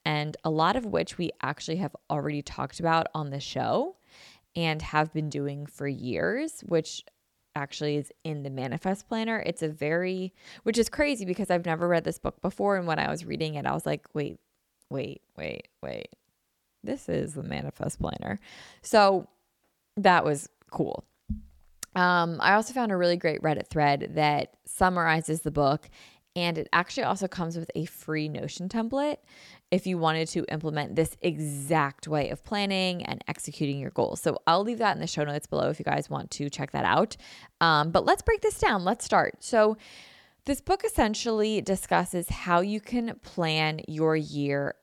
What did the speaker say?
And a lot of which we actually have already talked about on the show and have been doing for years, which actually is in the manifest planner. It's a very, which is crazy because I've never read this book before. And when I was reading it, I was like, wait, wait, wait, wait. This is the manifest planner. So that was cool. Um, I also found a really great Reddit thread that summarizes the book. And it actually also comes with a free Notion template if you wanted to implement this exact way of planning and executing your goals. So I'll leave that in the show notes below if you guys want to check that out. Um, but let's break this down. Let's start. So this book essentially discusses how you can plan your year